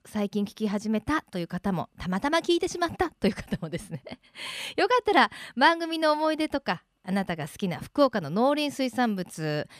最近聞き始めたという方もたまたま聞いてしまったという方もですね よかったら番組の思い出とかあなたが好きな福岡の農林水産物